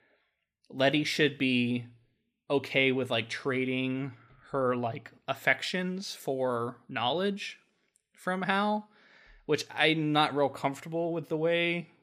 letty should be okay with like trading her like affections for knowledge from hal which i'm not real comfortable with the way